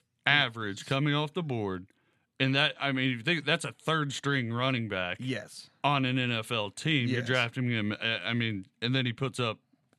average coming off the board, and that I mean, if you think that's a third-string running back? Yes, on an NFL team, yes. you're drafting him. I mean, and then he puts up